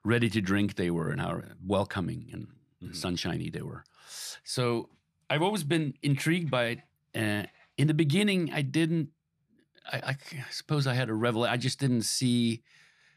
ready to drink they were, and how welcoming and mm-hmm. sunshiny they were. So I've always been intrigued by it. Uh, in the beginning, I didn't. I, I, I suppose I had a revel. I just didn't see